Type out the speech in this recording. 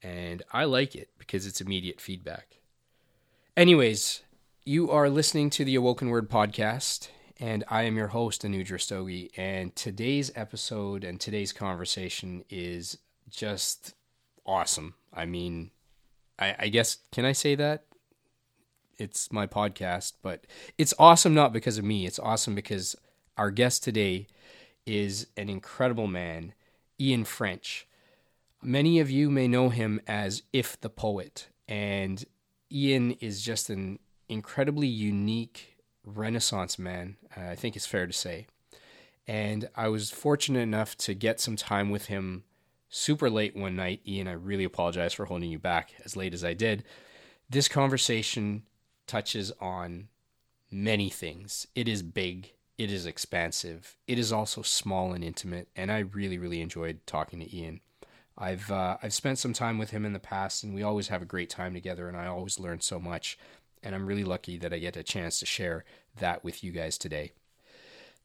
and I like it because it's immediate feedback. Anyways, you are listening to the Awoken Word podcast, and I am your host, Anuj Rastogi. And today's episode and today's conversation is just awesome. I mean, I, I guess can I say that it's my podcast, but it's awesome not because of me. It's awesome because. Our guest today is an incredible man, Ian French. Many of you may know him as If the Poet. And Ian is just an incredibly unique Renaissance man, I think it's fair to say. And I was fortunate enough to get some time with him super late one night. Ian, I really apologize for holding you back as late as I did. This conversation touches on many things, it is big it is expansive it is also small and intimate and i really really enjoyed talking to ian I've, uh, I've spent some time with him in the past and we always have a great time together and i always learn so much and i'm really lucky that i get a chance to share that with you guys today